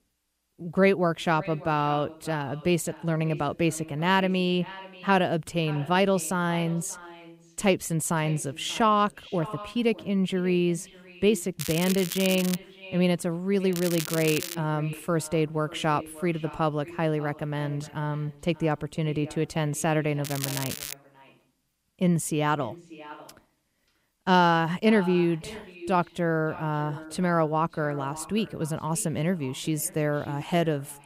great workshop about uh, basic learning about basic anatomy, how to obtain vital signs, types and signs of shock, orthopedic injuries basic bandaging i mean it's a really really great um, first aid workshop free to the public highly recommend um, take the opportunity to attend saturday november 9th in seattle uh, interviewed dr uh, tamara walker last week it was an awesome interview she's their uh, head of